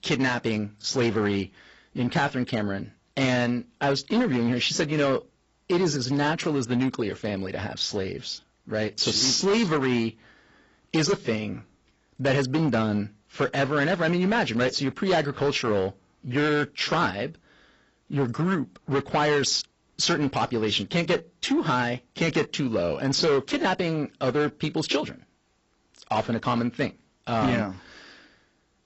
kidnapping slavery named catherine cameron and i was interviewing her and she said you know it is as natural as the nuclear family to have slaves, right? So Jeez. slavery is a thing that has been done forever and ever. I mean, you imagine, right? So you're pre-agricultural, your tribe, your group requires certain population. Can't get too high, can't get too low. And so kidnapping other people's children is often a common thing. Um, yeah.